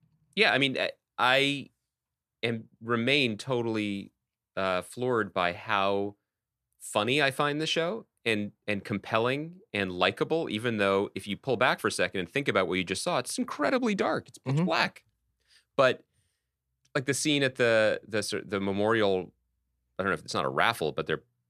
Yeah, I mean, I am remain totally uh, floored by how funny I find the show, and and compelling, and likable. Even though, if you pull back for a second and think about what you just saw, it's incredibly dark. It's, it's mm-hmm. black. But like the scene at the the the memorial. I don't know if it's not a raffle, but they're.